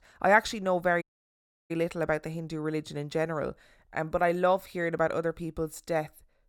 I actually know very little about the Hindu religion in general and um, but I love hearing about other people's death